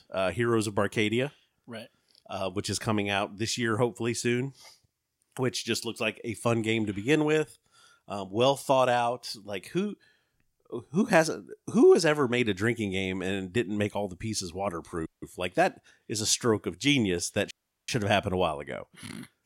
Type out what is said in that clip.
uh, Heroes of Arcadia, right? Uh, which is coming out this year, hopefully soon. Which just looks like a fun game to begin with. Um, well thought out, like who, who has a, who has ever made a drinking game and didn't make all the pieces waterproof? Like that is a stroke of genius that should have happened a while ago. Mm-hmm.